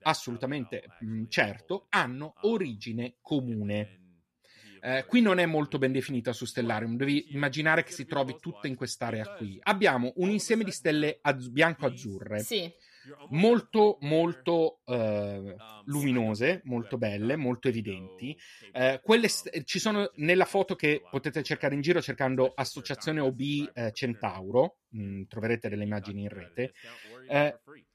assolutamente mh, certo, hanno origine comune. Uh, qui non è molto ben definita su Stellarium, devi immaginare che si trovi tutta in quest'area qui. Abbiamo un insieme di stelle azz- bianco-azzurre. Sì. Molto, molto eh, luminose, molto belle, molto evidenti. Eh, quelle st- ci sono nella foto che potete cercare in giro cercando Associazione OB eh, Centauro. Mm, troverete delle immagini in rete. Eh,